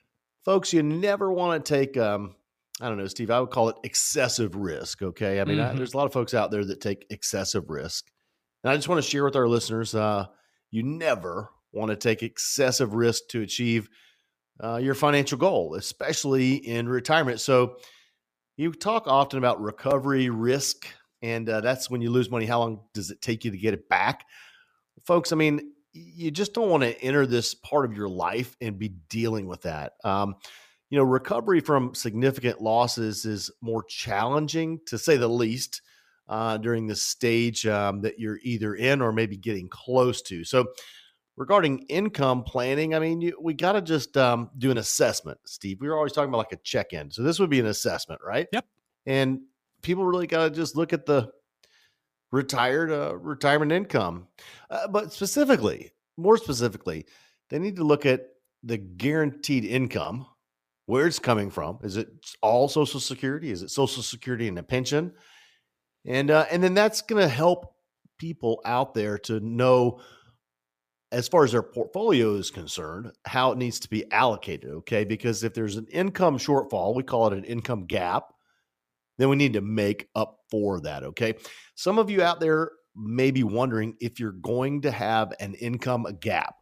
folks, you never want to take, um, I don't know, Steve, I would call it excessive risk. Okay. I mean, mm-hmm. I, there's a lot of folks out there that take excessive risk. And I just want to share with our listeners uh, you never want to take excessive risk to achieve. Uh, your financial goal, especially in retirement. So, you talk often about recovery risk, and uh, that's when you lose money. How long does it take you to get it back? Folks, I mean, you just don't want to enter this part of your life and be dealing with that. Um, you know, recovery from significant losses is more challenging, to say the least, uh, during the stage um, that you're either in or maybe getting close to. So, regarding income planning i mean you, we gotta just um, do an assessment steve we were always talking about like a check-in so this would be an assessment right yep and people really gotta just look at the retired uh, retirement income uh, but specifically more specifically they need to look at the guaranteed income where it's coming from is it all social security is it social security and a pension and uh and then that's gonna help people out there to know as far as their portfolio is concerned how it needs to be allocated okay because if there's an income shortfall we call it an income gap then we need to make up for that okay some of you out there may be wondering if you're going to have an income gap